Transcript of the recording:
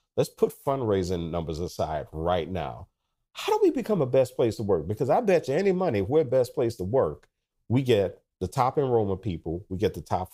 Let's put fundraising numbers aside right now. How do we become a best place to work? Because I bet you any money, if we're best place to work. We get the top enrollment people. We get the top